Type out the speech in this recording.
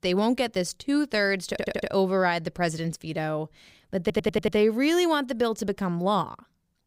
they won't get this two thirds to override the president's veto, but they really want the bill to become law.